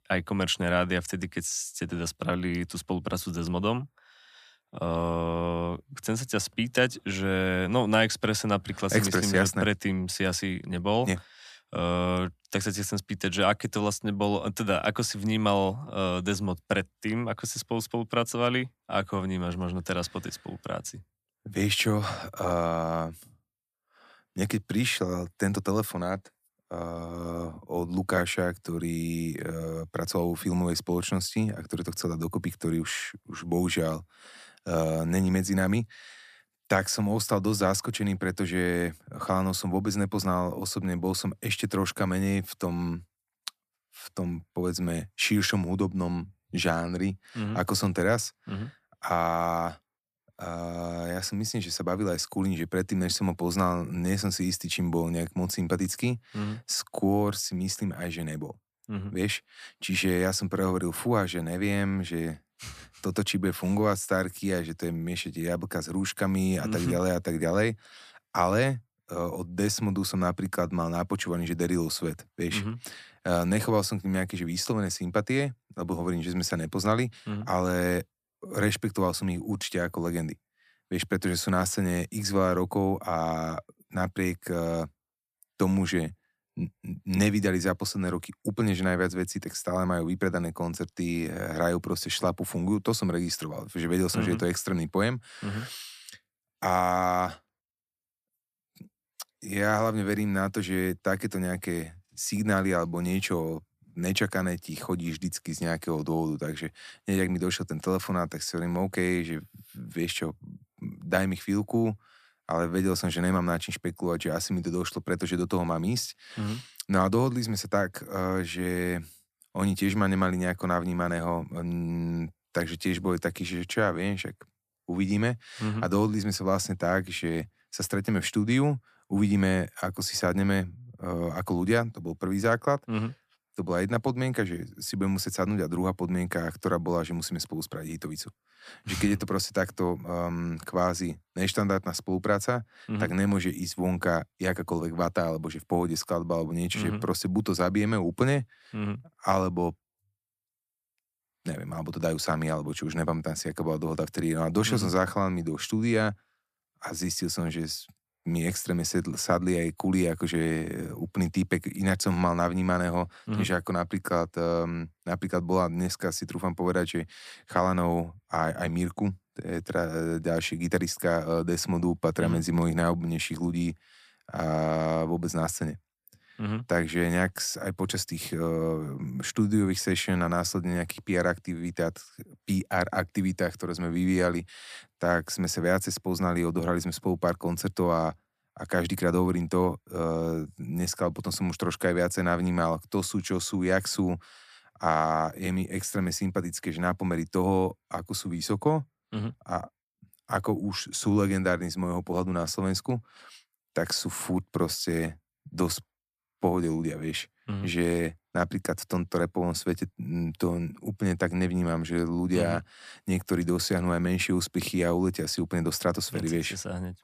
aj komerčné a vtedy, keď ste teda spravili tú spoluprácu s Desmodom. Uh, chcem sa ťa spýtať, že no na Expresse napríklad si Express, myslím, jasné. že predtým si asi nebol. Nie. Uh, tak sa ti chcem spýtať, že aké to vlastne bolo, teda ako si vnímal pred uh, predtým, ako ste spolu spolupracovali a ako ho vnímaš možno teraz po tej spolupráci? Vieš čo, uh, niekedy prišiel tento telefonát uh, od Lukáša, ktorý uh, pracoval vo filmovej spoločnosti a ktorý to chcel dať dokopy, ktorý už, už bohužiaľ uh, není medzi nami tak som ostal dosť zaskočený, pretože chalanov som vôbec nepoznal osobne, bol som ešte troška menej v tom, v tom povedzme širšom hudobnom žánri, mm-hmm. ako som teraz mm-hmm. a, a ja som myslím, že sa bavil aj s Kulín, že predtým, než som ho poznal, nie som si istý, čím bol nejak moc sympatický, mm-hmm. skôr si myslím aj, že nebol, mm-hmm. vieš, čiže ja som prehovoril fú a že neviem, že toto či bude fungovať, starky, a že to je miešať jablka s rúškami a tak mm-hmm. ďalej a tak ďalej, ale uh, od Desmodu som napríklad mal nápočúvanie, že derilo svet, vieš. Mm-hmm. Uh, nechoval som k nim nejaké že výslovené sympatie, lebo hovorím, že sme sa nepoznali, mm-hmm. ale rešpektoval som ich určite ako legendy, vieš, pretože sú na scéne x veľa rokov a napriek uh, tomu, že nevydali za posledné roky úplne že najviac veci, tak stále majú vypredané koncerty, hrajú proste šlapu, fungujú, to som registroval, že vedel som, mm-hmm. že je to extrémny pojem mm-hmm. a ja hlavne verím na to, že takéto nejaké signály alebo niečo nečakané ti chodí vždycky z nejakého dôvodu, takže nejak mi došiel ten telefonát, tak si hovorím OK, že vieš čo, daj mi chvíľku, ale vedel som, že nemám na nič špekulovať, že asi mi to došlo, pretože do toho mám ísť. Mm-hmm. No a dohodli sme sa tak, že oni tiež ma nemali nejako navnímaného, takže tiež boli takí, taký, že čo ja viem, však uvidíme. Mm-hmm. A dohodli sme sa vlastne tak, že sa stretneme v štúdiu, uvidíme, ako si sadneme ako ľudia, to bol prvý základ. Mm-hmm to bola jedna podmienka, že si budeme musieť sadnúť a druhá podmienka, ktorá bola, že musíme spolu spraviť hitovicu. Keď je to proste takto um, kvázi neštandardná spolupráca, mm-hmm. tak nemôže ísť vonka jakákoľvek vata alebo že v pohode skladba alebo niečo, mm-hmm. že proste buď to zabijeme úplne mm-hmm. alebo neviem, alebo to dajú sami alebo či už nepamätám si, aká bola dohoda vtedy. No a došiel mm-hmm. som s do štúdia a zistil som, že mi extrémne sadli aj kuli, akože úplný típek, inak som ho mal navnímaného, takže mm. ako napríklad, napríklad bola dneska si trúfam povedať, že Chalanov a aj Mírku, je teda ďalšia gitaristka Desmodu, patria mm. medzi mojich najobnejších ľudí a vôbec na scéne. Mm-hmm. takže nejak aj počas tých uh, štúdiových session a následne nejakých PR aktivitách, PR aktivitách, ktoré sme vyvíjali, tak sme sa viacej spoznali, odohrali sme spolu pár koncertov a, a každýkrát hovorím to, uh, dneska, potom som už troška aj viacej navnímal, kto sú, čo sú, jak sú a je mi extrémne sympatické, že pomery toho, ako sú vysoko mm-hmm. a ako už sú legendárni z môjho pohľadu na Slovensku, tak sú furt proste dosť pohode ľudia, vieš, mm. že napríklad v tomto repovom svete m, to úplne tak nevnímam, že ľudia mm. niektorí dosiahnu aj menšie úspechy a uletia si úplne do stratosféry, Nechci vieš. Sa hneď.